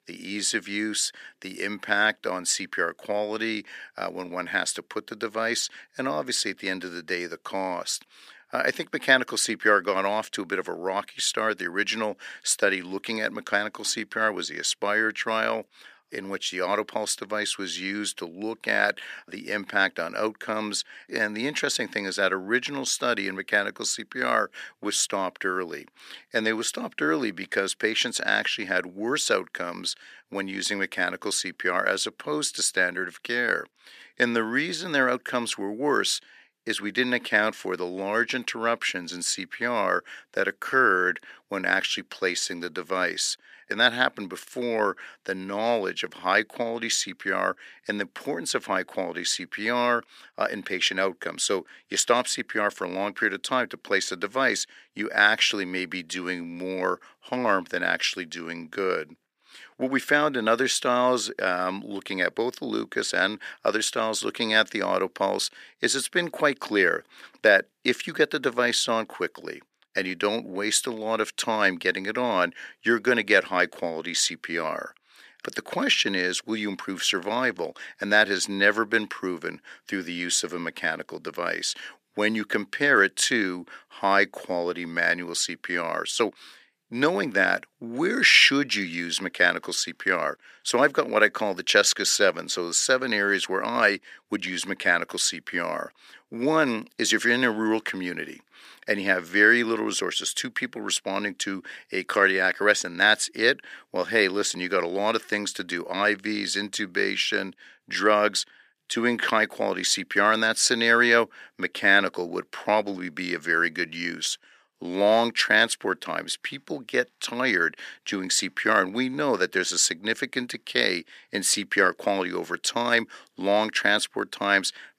the ease of use, the impact on CPR quality uh, when one has to put the device, and obviously at the end of the day, the cost. I think mechanical CPR got off to a bit of a rocky start. The original study looking at mechanical CPR was the Aspire trial, in which the autopulse device was used to look at the impact on outcomes. And the interesting thing is that original study in mechanical CPR was stopped early. And they were stopped early because patients actually had worse outcomes when using mechanical CPR as opposed to standard of care. And the reason their outcomes were worse. Is we didn't account for the large interruptions in CPR that occurred when actually placing the device. And that happened before the knowledge of high quality CPR and the importance of high quality CPR uh, in patient outcomes. So you stop CPR for a long period of time to place a device, you actually may be doing more harm than actually doing good. What we found in other styles, um, looking at both the Lucas and other styles, looking at the Autopulse is it's been quite clear that if you get the device on quickly and you don't waste a lot of time getting it on, you're going to get high quality CPR. But the question is, will you improve survival? And that has never been proven through the use of a mechanical device when you compare it to high quality manual CPR. So knowing that where should you use mechanical cpr so i've got what i call the chesca seven so the seven areas where i would use mechanical cpr one is if you're in a rural community and you have very little resources two people responding to a cardiac arrest and that's it well hey listen you got a lot of things to do ivs intubation drugs doing high quality cpr in that scenario mechanical would probably be a very good use Long transport times. People get tired doing CPR, and we know that there's a significant decay in CPR quality over time. Long transport times,